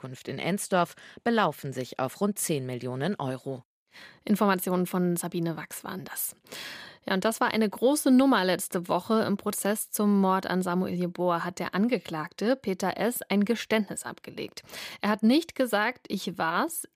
in Ensdorf belaufen sich auf rund zehn Millionen Euro. Informationen von Sabine Wachs waren das. Ja, und das war eine große Nummer letzte Woche im Prozess zum Mord an Samuel Boer hat der Angeklagte Peter S. ein Geständnis abgelegt. Er hat nicht gesagt, ich war's,